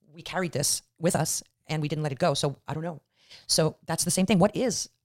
we carried this with us and we didn't let it go so i don't know so that's the same thing what is